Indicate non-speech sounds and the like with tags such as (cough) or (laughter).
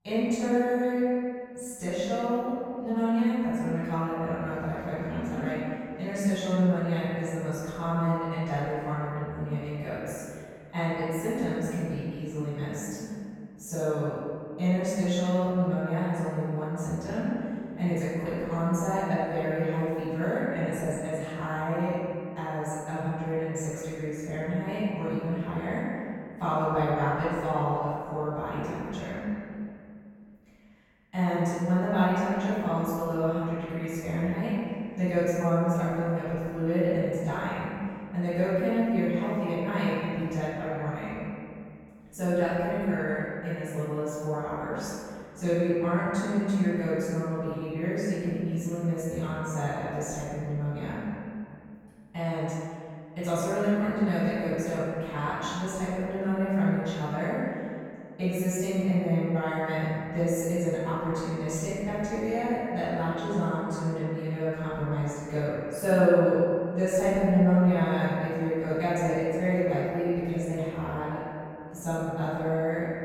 interstitial pneumonia, that's what I'm going to call it. I don't know that I quite pronounce (laughs) that right. Interstitial pneumonia is the most common and deadly form of pneumonia in goats, and its symptoms can be easily missed. So, interstitial pneumonia has only one symptom, and it's a quick onset of very high fever, and it says as high as 106 degrees Fahrenheit or even higher, followed by rapid fall of core body temperature. And when the body temperature falls below 100 degrees Fahrenheit, the goat's lungs are filling up with fluid and it's dying. And the goat can appear healthy at night and be dead by morning. So, death can occur in as little as four hours. So, if you aren't tuned to your goat's normal behaviors, you can easily miss the onset of this type of pneumonia. And it's also really important to note that goats don't catch this type of pneumonia from each other. Existing in the environment, this is an opportunistic bacteria that latches on to an immunocompromised goat. So, this type of pneumonia, if your goat gets it, it's very likely because they had some other